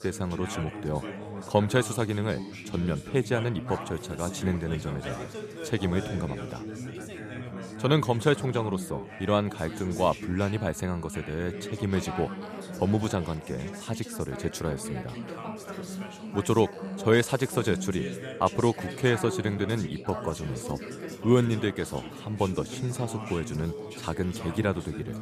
대상으로 지목되어 검찰 수사 기능을 전면 폐지하는 입법 절차가 진행되는 점에 대해 책임을 통감합니다. 저는 검찰 총장으로서 이러한 갈등과 분란이 발생한 것에 대해 책임을 지고 법무부 장관께 사직서를 제출하였습니다. 모쪼록 저의 사직서 제출이 앞으로 국회에서 진행되는 입법 과정에서 의원님들께서 한번더 심사숙고해주는 작은 계기라도 되기를